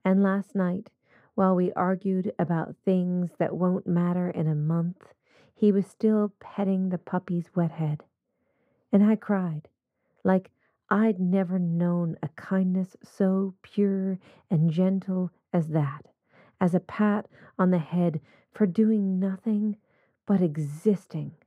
And last night, while we argued about things that won't matter in a month, he was still petting the puppy's wet head. And I cried, like I'd never known a kindness so pure and gentle as that, as a pat on the head for doing nothing but existing.